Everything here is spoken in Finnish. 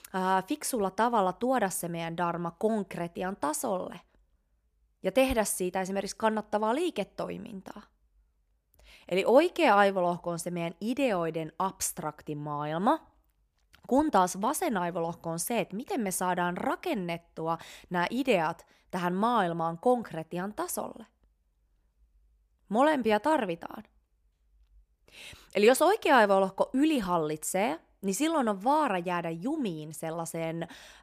äh, fiksulla tavalla tuoda se meidän konkretian tasolle. Ja tehdä siitä esimerkiksi kannattavaa liiketoimintaa. Eli oikea aivolohko on se meidän ideoiden abstrakti maailma, kun taas vasen aivolohko on se, että miten me saadaan rakennettua nämä ideat tähän maailmaan konkretian tasolle. Molempia tarvitaan. Eli jos oikea aivolohko ylihallitsee, niin silloin on vaara jäädä jumiin sellaiseen